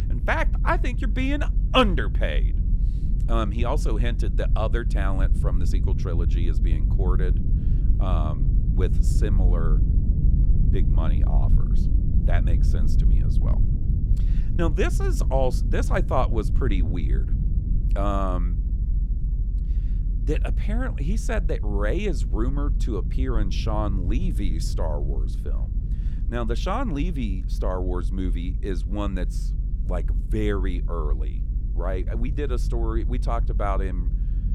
In fact, I think you're being underpaid. Um, he also hinted that other talent from the sequel trilogy is being courted um, with similar big money offers. That makes sense to me as well. Now, this is also, this I thought was pretty weird. Um, that apparently he said that Ray is rumored to appear in Sean Levy's Star Wars film. Now, the Sean Levy Star Wars movie is one that's like very early, right? We did a story, we talked about him,